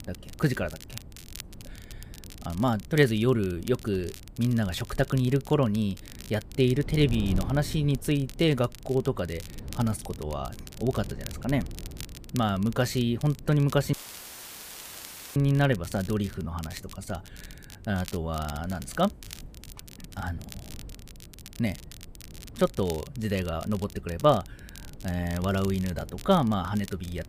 だっけ ?9 時からだっけあのまあ、とりあえず夜、よくみんなが食卓にいる頃にやっているテレビの話について学校とかで話すことは多かったじゃないですかね。ま、あ昔、本当に昔になればさ、ドリフの話とかさ、あとは、何ですかあの、ね、ちょっと時代が昇ってくれば、え、笑う犬だとか、まあ跳ね飛びや